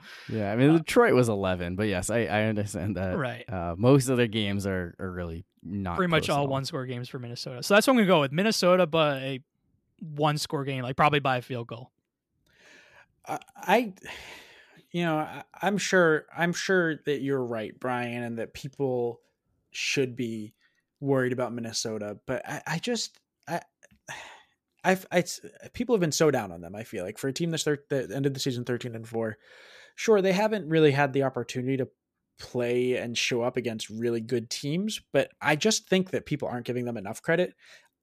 yeah, I mean uh, Detroit was eleven, but yes, I, I understand that. Right. Uh, most of their games are are really not pretty much close all, all. one score games for Minnesota. So that's what I'm gonna go with Minnesota, but a one score game, like probably by a field goal. I, you know, I, I'm sure I'm sure that you're right, Brian, and that people should be worried about Minnesota. But I, I just I, I've, I people have been so down on them. I feel like for a team thir- that the the season, 13 and four. Sure, they haven't really had the opportunity to play and show up against really good teams. But I just think that people aren't giving them enough credit.